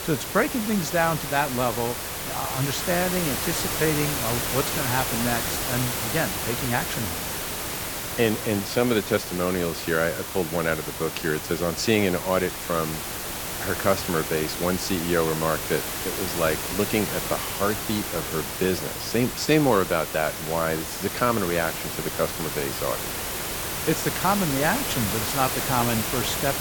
So it's breaking things down to that level understanding anticipating uh, what's going to happen next and again taking action on it. and and some of the testimonials here I, I pulled one out of the book here it says on seeing an audit from her customer base one ceo remarked that it was like looking at the heartbeat of her business say, say more about that and why this is a common reaction to the customer base audit it's a common reaction but it's not the common first step